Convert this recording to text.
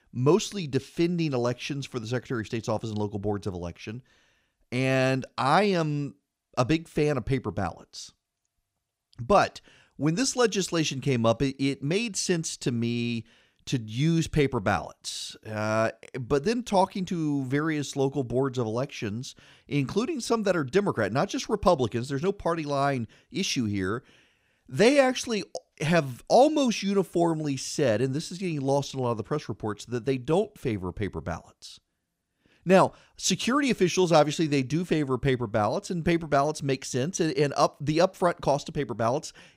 mostly defending elections for the Secretary of State's office and local boards of election. And I am a big fan of paper ballots. But when this legislation came up, it, it made sense to me to use paper ballots. Uh, but then talking to various local boards of elections, including some that are Democrat, not just Republicans, there's no party line issue here. They actually have almost uniformly said, and this is getting lost in a lot of the press reports, that they don't favor paper ballots. Now, security officials, obviously they do favor paper ballots, and paper ballots make sense and up the upfront cost of paper ballots